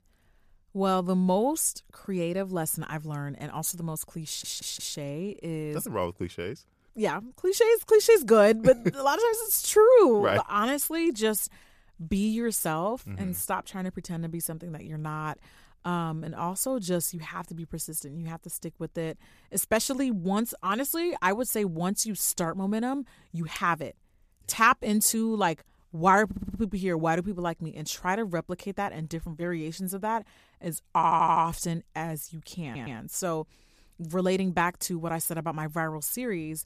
well the most creative lesson i've learned and also the most cliche is. nothing wrong with cliches. Yeah, clichés, clichés good, but a lot of times it's true. Right. But honestly, just be yourself mm-hmm. and stop trying to pretend to be something that you're not. Um and also just you have to be persistent. You have to stick with it. Especially once, honestly, I would say once you start momentum, you have it. Tap into like why are people here? Why do people like me and try to replicate that and different variations of that as often as you can. So relating back to what I said about my viral series,